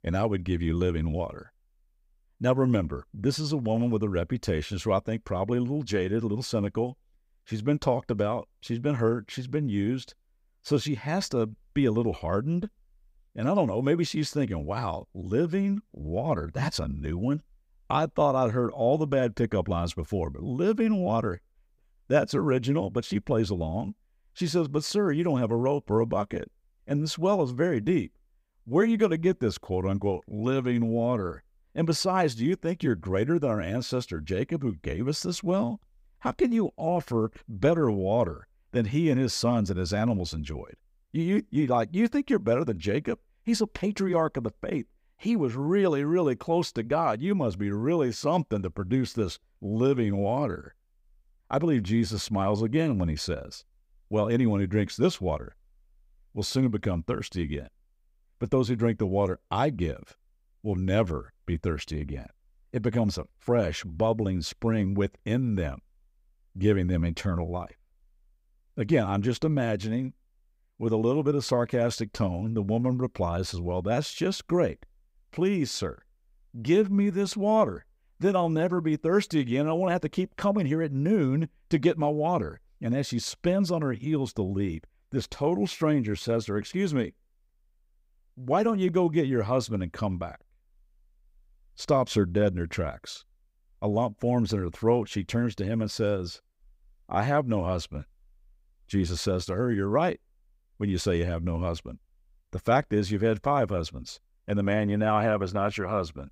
and I would give you living water. Now, remember, this is a woman with a reputation. So I think probably a little jaded, a little cynical. She's been talked about, she's been hurt, she's been used. So she has to be a little hardened. And I don't know, maybe she's thinking, wow, living water, that's a new one. I thought I'd heard all the bad pickup lines before, but living water, that's original, but she plays along. She says, but sir, you don't have a rope or a bucket, and this well is very deep. Where are you going to get this quote unquote living water? And besides, do you think you're greater than our ancestor Jacob who gave us this well? How can you offer better water? that he and his sons and his animals enjoyed you, you, you like you think you're better than jacob he's a patriarch of the faith he was really really close to god you must be really something to produce this living water. i believe jesus smiles again when he says well anyone who drinks this water will soon become thirsty again but those who drink the water i give will never be thirsty again it becomes a fresh bubbling spring within them giving them eternal life. Again, I'm just imagining, with a little bit of sarcastic tone, the woman replies, "says Well, that's just great. Please, sir, give me this water. Then I'll never be thirsty again. And I won't have to keep coming here at noon to get my water." And as she spins on her heels to leave, this total stranger says to her, "Excuse me. Why don't you go get your husband and come back?" Stops her dead in her tracks. A lump forms in her throat. She turns to him and says, "I have no husband." Jesus says to her, You're right when you say you have no husband. The fact is, you've had five husbands, and the man you now have is not your husband.